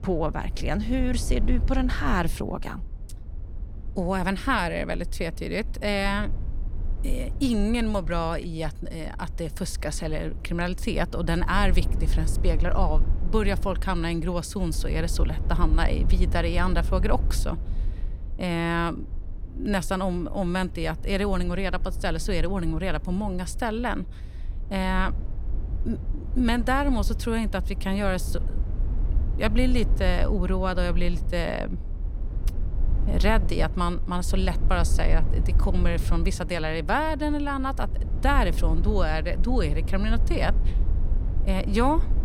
på. verkligen. Hur ser du på den här frågan? Och Även här är det väldigt tvetydigt. Eh... Ingen mår bra i att, att det fuskas eller kriminalitet och den är viktig för att den speglar av. Börjar folk hamna i en gråzon så är det så lätt att hamna vidare i andra frågor också. Eh, nästan om, omvänt i att är det ordning och reda på ett ställe så är det ordning och reda på många ställen. Eh, men däremot så tror jag inte att vi kan göra så... Jag blir lite oroad och jag blir lite rädd i att man, man så lätt bara säger att det kommer från vissa delar i världen eller annat, att därifrån då är det, då är det kriminalitet. Eh, ja,